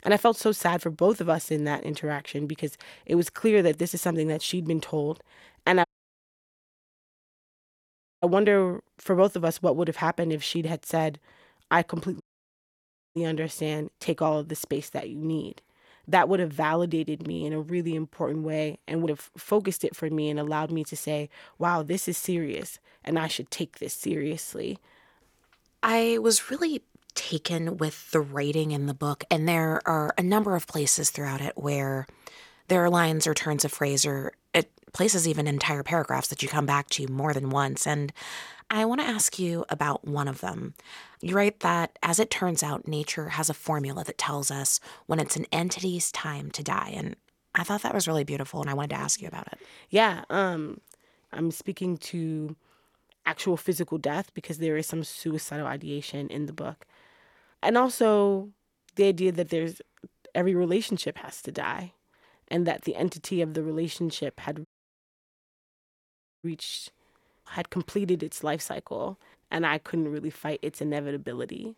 And I felt so sad for both of us in that interaction because it was clear that this is something that she'd been told. And I wonder for both of us what would have happened if she'd had said, I completely understand, take all of the space that you need. That would have validated me in a really important way and would have focused it for me and allowed me to say, wow, this is serious and I should take this seriously. I was really. Taken with the writing in the book. And there are a number of places throughout it where there are lines or turns of phrase or it places, even entire paragraphs, that you come back to more than once. And I want to ask you about one of them. You write that, as it turns out, nature has a formula that tells us when it's an entity's time to die. And I thought that was really beautiful. And I wanted to ask you about it. Yeah. Um, I'm speaking to actual physical death because there is some suicidal ideation in the book. And also, the idea that there's every relationship has to die, and that the entity of the relationship had reached had completed its life cycle, and I couldn't really fight its inevitability.